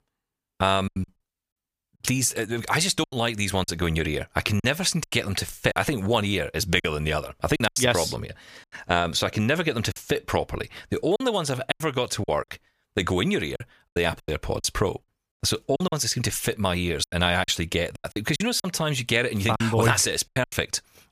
um, these, I just don't like these ones that go in your ear. I can never seem to get them to fit. I think one ear is bigger than the other. I think that's yes. the problem here. Um, so I can never get them to fit properly. The only ones I've ever got to work that go in your ear are the Apple AirPods Pro. So all the ones that seem to fit my ears, and I actually get that because you know sometimes you get it and you Band think, boy. oh, that's it, it's perfect.